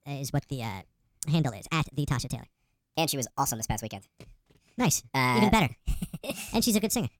is what the uh, handle is at the Tasha Taylor. And she was awesome this past weekend. Nice. Uh, Even better. and she's a good singer.